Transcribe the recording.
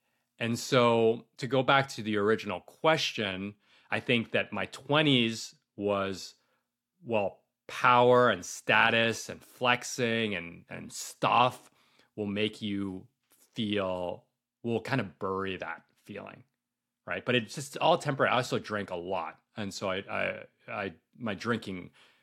And so to go back to the original question, I think that my 20s was well, power and status and flexing and, and stuff will make you feel, will kind of bury that feeling right? But it's just all temporary. I also drank a lot. And so I, I, I, my drinking